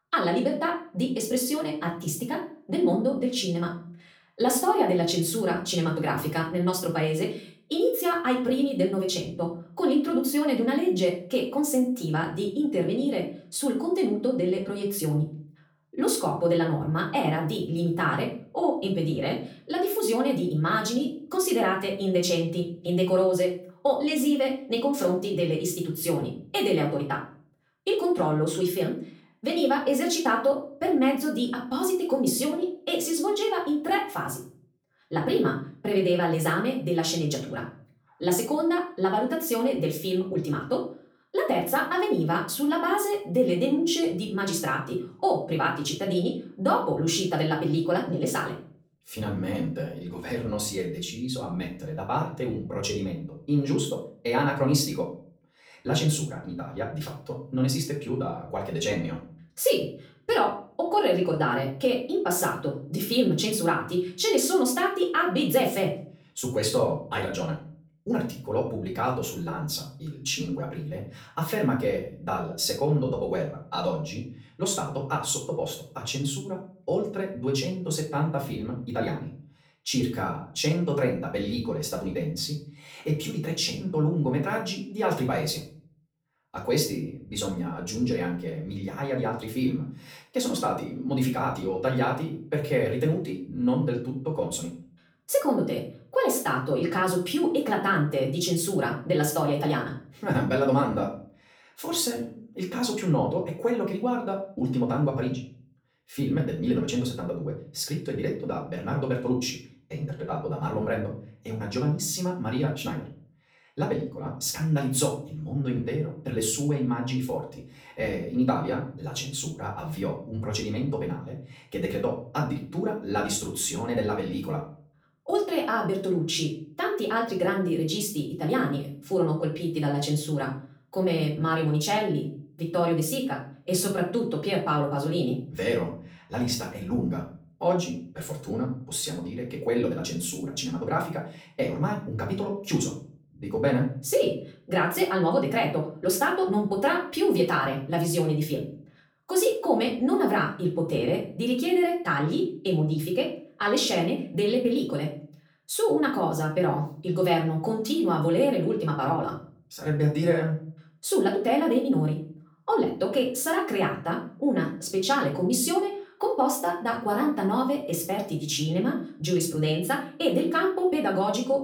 alla libertà di espressione artistica del mondo del cinema. La storia della censura cinematografica nel nostro paese inizia ai primi del Novecento con l'introduzione di una legge che consentiva di intervenire sul contenuto delle proiezioni. Lo scopo della norma era di limitare o impedire la diffusione di immagini considerate indecenti, indecorose o lesive nei confronti delle istituzioni e delle autorità. Il controllo sui film veniva esercitato per mezzo di apposite commissioni e si svolgeva in tre fasi. La prima prevedeva l'esame della sceneggiatura. La seconda, la valutazione del film ultimato. La terza, avveniva sulla base delle denunce di magistrati o privati cittadini dopo l'uscita della pellicola nelle sale. Finalmente, il governo si è deciso a mettere da parte un procedimento ingiusto e anacronistico. La censura in Italia, di fatto, non esiste più da qualche decennio. Sì, però occorre ricordare che in passato di film censurati ce ne sono stati a bizzeffe. Su questo hai ragione. Un articolo pubblicato sull'ANSA il 5 aprile, afferma che dal secondo dopoguerra ad oggi lo Stato ha sottoposto a censura oltre 270 film italiani, circa 130 pellicole statunitensi e più di 300 lungometraggi di altri paesi. A questi bisogna aggiungere anche migliaia di altri film che sono stati modificati o tagliati perché ritenuti non del tutto consoni. Secondo te, qual è stato il caso più eclatante di censura della storia italiana? Bella domanda. Forse... Il caso più noto è quello che riguarda Ultimo tango a Parigi, film del 1972 scritto e diretto da Bernardo Bertolucci e interpretato da Marlon Brando e una giovanissima Maria Schneider. La pellicola scandalizzò il mondo intero per le sue immagini forti e in Italia. La censura avviò un procedimento penale che decretò addirittura la distruzione della pellicola. Oltre a Bertolucci, tanti altri grandi registi italiani furono colpiti dalla censura, come Mario Monicelli, Vittorio De Sica e soprattutto Pier Paolo Pasolini. Vero? La lista è lunga. Oggi, per fortuna, possiamo dire che quello della censura cinematografica è ormai un capitolo chiuso. Dico bene? Sì. Grazie al nuovo decreto, lo Stato non potrà più vietare la visione di film, così come non avrà il potere di richiedere tagli e modifiche alle scene delle pellicole su una cosa però il governo continua a volere l'ultima parola sarebbe a dire sulla tutela dei minori ho letto che sarà creata una speciale commissione composta da 49 esperti di cinema giurisprudenza e del campo